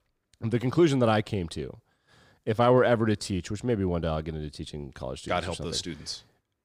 the conclusion that I came to, if I were ever to teach, which maybe one day I'll get into teaching college students. God help those students.